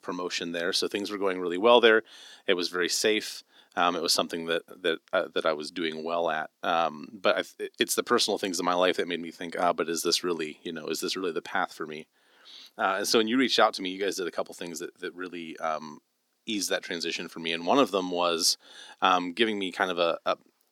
promotion there. So things were going really well there. It was very safe. Um, it was something that that uh, that I was doing well at, um, but I've, it's the personal things in my life that made me think. Ah, oh, but is this really, you know, is this really the path for me? Uh, and so, when you reached out to me, you guys did a couple things that, that really um, eased that transition for me. And one of them was um, giving me kind of a, a